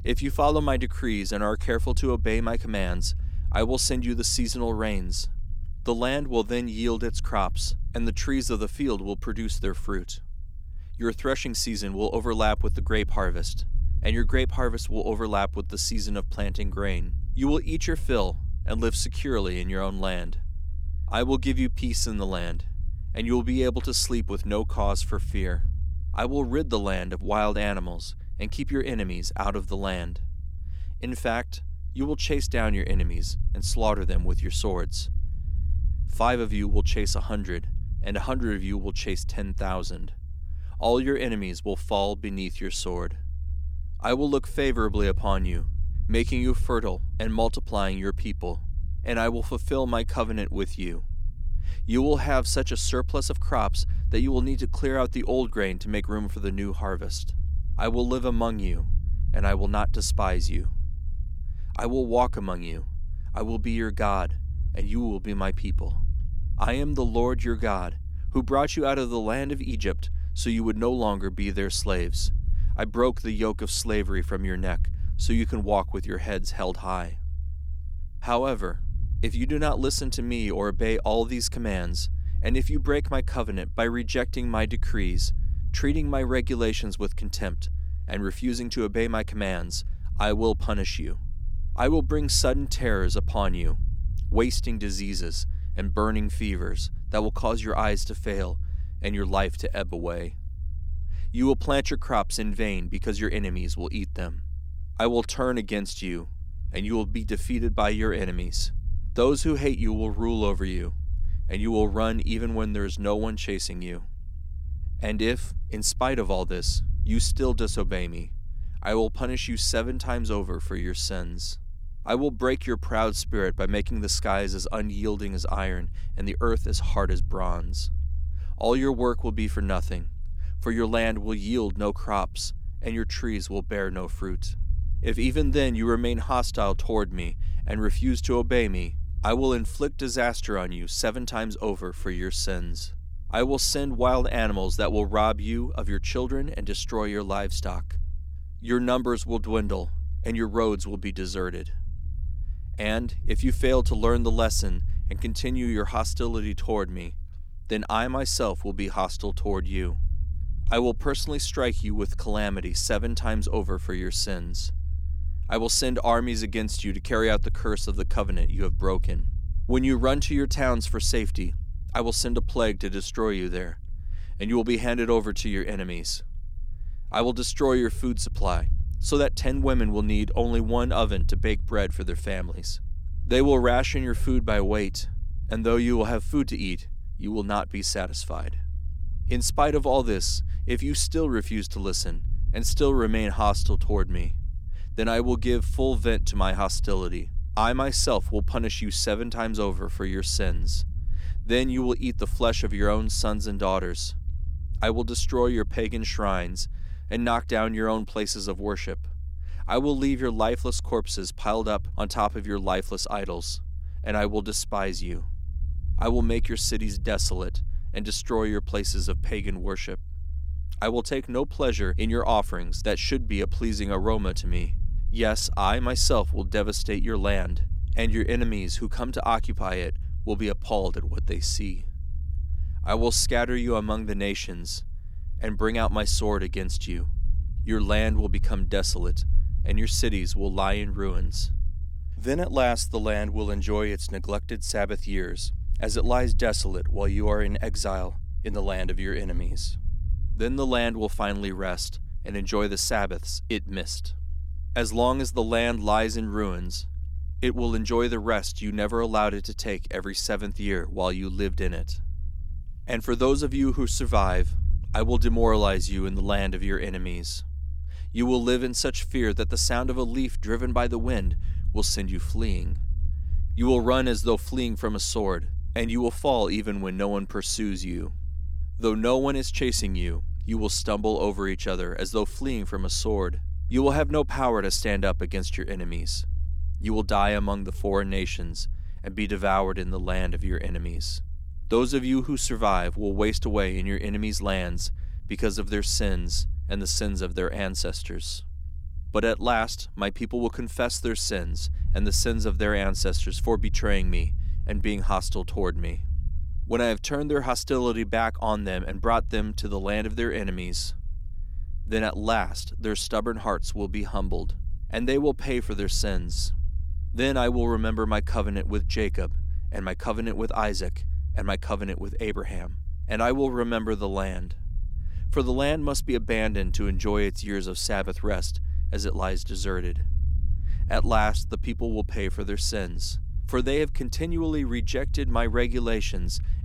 If you follow my decrees and are careful to obey my commands, I will send you the seasonal rains. The land will then yield its crops, and the trees of the field will produce their fruit. Your threshing season will overlap with the grape harvest, and your grape harvest will overlap with the season of planting grain. You will eat your fill. And live securely in your own land. I will give you peace in the land, and you will be able to sleep with no cause for fear. I will rid the land of wild animals and keep your enemies out of the land. In fact, you will chase down your enemies and slaughter them with your swords. Five of you will chase a hundred, and a hundred of you will chase ten thousand. All your enemies will fall beneath your sword. I will look favorably upon you. Making you fertile and multiplying your people, and I will fulfill my covenant with you. You will have such a surplus of crops that you will need to clear out the old grain to make room for the new harvest. I will live among you, and I will not despise you. I will walk among you, I will be your God, and you will be my people. I am the Lord your God, who brought you out of the land of Egypt so you would no longer be their slaves. I broke the yoke of slavery from your neck so you can walk with your heads held high. However, if you do not listen to me or obey all these commands, and if you break my covenant by rejecting my decrees, treating my regulations with contempt, and refusing to obey my commands, I will punish you. I will bring sudden terrors upon you, wasting diseases, and burning fevers that will cause your eyes to fail and your life to ebb away. You will plant your crops in vain because your enemies will eat them. I will turn against you, and you will be defeated by your enemies. Those who hate you will rule over you, and you will run even when there is no one chasing you. And if, in spite of all this, you still disobey me, I will punish you seven times over for your sins. I will break your proud spirit by making the skies as unyielding as iron and the earth as hard as bronze. All your work will be for nothing for your land will yield no crops, and your trees will bear no fruit. If even then you remain hostile toward me and refuse to obey me, I will inflict disaster on you seven times over for your sins. I will send wild animals that will rob you of your children and destroy your livestock. Your numbers will dwindle, and your roads will be deserted. And if you fail to learn the lesson and continue your hostility toward me, then I myself will be hostile toward you. I will personally strike you with calamity seven times over for your sins. I will send armies against you to carry out the curse of the covenant you have broken. When you run to your towns for safety, I will send a plague to destroy you there, and you will be handed over to your enemies. I will destroy your food supply, so that ten women will need only one oven to bake bread for their families. They will ration your food by weight, and though you will have food to eat, you will not be satisfied. In spite of all this, if you still refuse to listen and still remain hostile toward me, then I will give full vent to my hostility. I myself will punish you seven times over for your sins; then you will eat the flesh of your own sons and daughters; I will destroy your pagan shrines and knock down your own places of worship; I will leave your lifeless corpses piled up on top of your lifeless idols, and I will despise you; I will make your cities desolate. And destroy your places of pagan worship. I will take no pleasure in your offerings that should be a pleasing aroma to me. Yes, I myself will devastate your land, and your enemies who come to occupy it will be appalled at what they see. I will scatter you among the nations and bring out my sword against you. Your land will become desolate, and your cities will lie in ruins. Then at last the land will enjoy its neglected Sabbath years. As it lies desolate while you are in exile in the land of your enemies. Then the land will finally rest and enjoy the Sabbaths it missed. As long as the land lies in ruins, it will enjoy the rest you never allowed it to take every seventh year while you lived in it. And for those of you who survive, I will demoralize you in the land of your enemies. You will live in such fear that the sound of a leaf driven by the wind will send you fleeing. You will run as though fleeing from a sword. And you will fall even when no one pursues you. Though no one is chasing you, you will stumble over each other as though fleeing from a sword. You will have no power to stand up against your enemies. You will die among the foreign nations and be devoured in the land of your enemies. Those of you who survive will waste away in your enemies' lands because of their sins and the sins of their ancestors. But at last my people will confess their sins and the sins of their ancestors for betraying me. And being hostile toward me. When I have turned their hostility back on them and brought them to the land of their enemies, then at last their stubborn hearts will be humbled, and they will pay for their sins. Then I will remember my covenant with Jacob, and my covenant with Isaac, and my covenant with Abraham, and I will remember the land. For the land must be abandoned to enjoy its years of Sabbath rest as it lies deserted. At last the people will pay for their sins for they have continually rejected my regulations